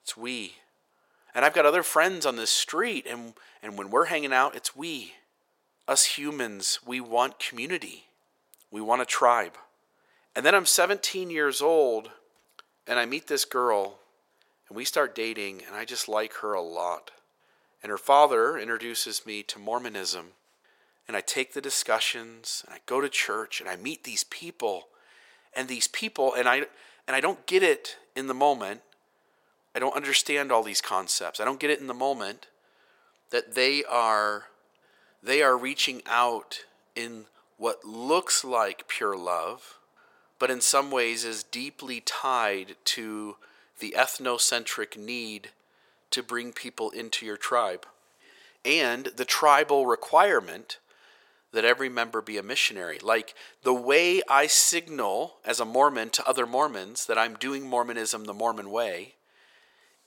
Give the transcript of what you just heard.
It's we. And I've got other friends on this street and and when we're hanging out, it's we. Us humans, we want community. We want a tribe. And then I'm 17 years old, and I meet this girl, and we start dating, and I just like her a lot. And her father introduces me to Mormonism, and I take the discussions, and I go to church, and I meet these people. And these people, and I, and I don't get it in the moment, I don't understand all these concepts, I don't get it in the moment that they are, they are reaching out in what looks like pure love but in some ways is deeply tied to the ethnocentric need to bring people into your tribe and the tribal requirement that every member be a missionary like the way i signal as a mormon to other mormons that i'm doing mormonism the mormon way